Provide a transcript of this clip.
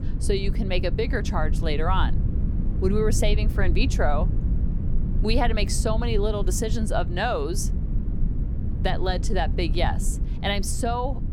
so you can make a bigger charge later on. When we were saving for in vitro, we had to make so many little decisions of nos that led to that big yes. And I'm so